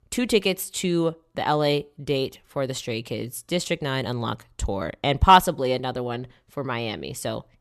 two tickets to the LA date for the Stray Kids District Nine Unlock Tour, and possibly another one for Miami. So